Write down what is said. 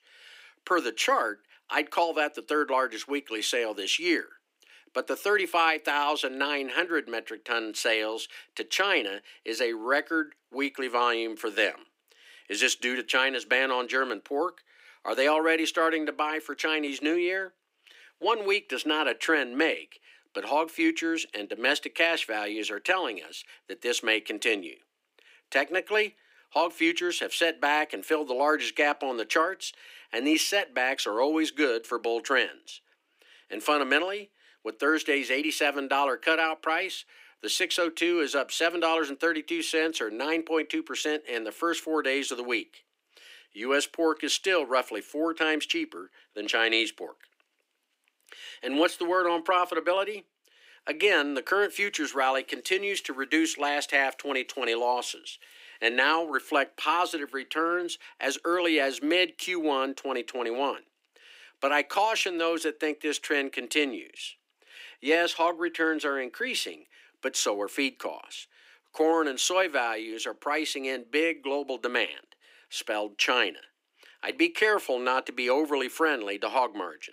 Per the chart, I'd call that the third largest weekly sale this year. But the 35,900 metric ton sales to China is a record weekly volume for them. Is this due to China's ban on German pork? Are they already starting to buy for Chinese New Year? one week does not a trend make but hog futures and domestic cash values are telling us that this may continue technically hog futures have set back and filled the largest gap on the charts and these setbacks are always good for bull trends and fundamentally with thursday's $87 cutout price the 602 is up $7.32 or 9.2% in the first four days of the week us pork is still roughly four times cheaper than chinese pork and what's the word on profitability? Again, the current futures rally continues to reduce last half 2020 losses and now reflect positive returns as early as mid Q1 2021. But I caution those that think this trend continues. Yes, hog returns are increasing, but so are feed costs. Corn and soy values are pricing in big global demand, spelled China. I'd be careful not to be overly friendly to hog